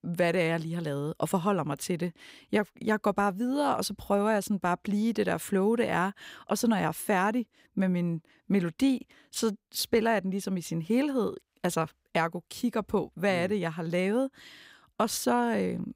hvad det er, jeg lige har lavet, og forholder mig til det. Jeg, jeg går bare videre, og så prøver jeg sådan bare at blive det der flow, det er. Og så når jeg er færdig med min melodi, så spiller jeg den ligesom i sin helhed. Altså ergo kigger på, hvad mm. er det, jeg har lavet. Og så,